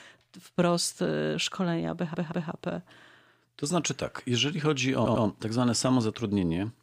wprost szkolenia, BHP. To znaczy, tak, jeżeli chodzi o tak zwane samozatrudnienie,